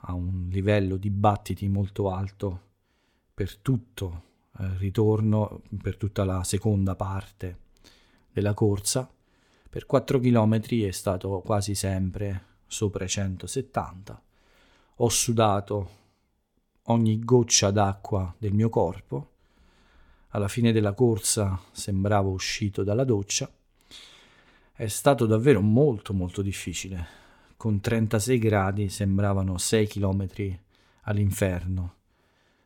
a un livello di battiti molto alto per tutto il ritorno, per tutta la seconda parte della corsa. Per 4 km è stato quasi sempre sopra i 170. Ho sudato ogni goccia d'acqua del mio corpo. Alla fine della corsa sembravo uscito dalla doccia. È stato davvero molto molto difficile. Con 36 gradi sembravano 6 km all'inferno.